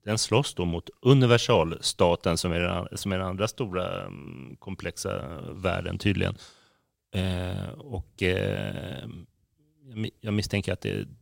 den slåss då mot universalstaten som är den, som är den andra stora komplexa världen tydligen. Eh, och eh, jag misstänker att det,